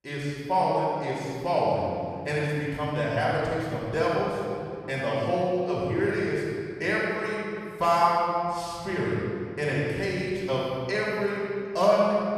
is fallen is fallen and it's become the habitation of devils and the hold of here it is every foul spirit in a cage of every